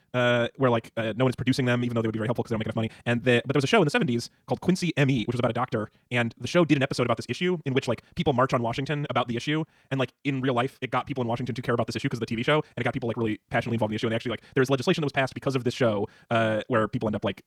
uh, where like uh, no one is producing them, even though they would be very helpful because they don't make enough money. And the but there was a show in the 70s called Quincy M.E., which was about a doctor. And the show did an episode about this issue in which like people march on Washington about the issue and like. In real life, it got people in Washington to care about this issue because of the TV show and it got people like really passionately involved in the issue and they actually like there is legislation that was passed because of this show uh, where people end up like uh,